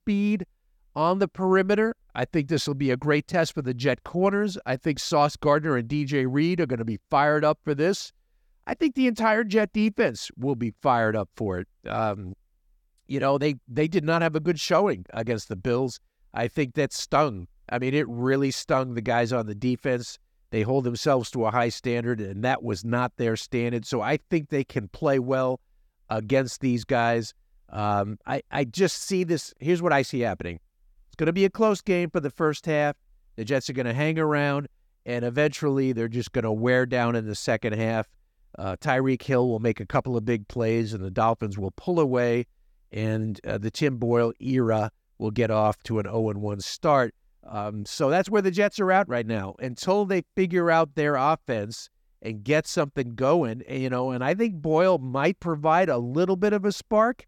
on the perimeter. I think this will be a great test for the Jet corners. I think Sauce Gardner and DJ Reed are going to be fired up for this. I think the entire Jet defense will be fired up for it. Um, you know, they, they did not have a good showing against the Bills. I think that stung. I mean, it really stung the guys on the defense. They hold themselves to a high standard, and that was not their standard. So I think they can play well against these guys. Um, I, I just see this. Here's what I see happening it's going to be a close game for the first half. The Jets are going to hang around, and eventually they're just going to wear down in the second half. Uh, Tyreek Hill will make a couple of big plays, and the Dolphins will pull away, and uh, the Tim Boyle era will get off to an 0 1 start. Um, so that's where the Jets are at right now. Until they figure out their offense and get something going, you know, and I think Boyle might provide a little bit of a spark.